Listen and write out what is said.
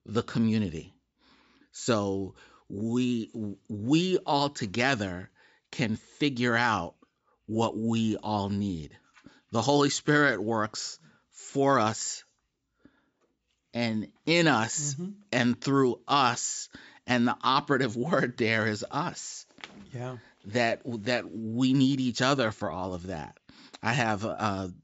the community. So we we all together can figure out what we all need. The Holy Spirit works for us and in us mm-hmm. and through us and the operative word there is us. Yeah. That, that we need each other for all of that. I have uh,